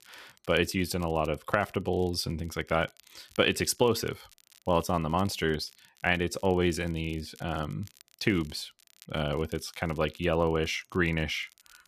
but it's used in a lot of craftables and things like that. But it's explosive while it's on the monsters. And it's always in these um, tubes uh, with its kind of like yellowish, greenish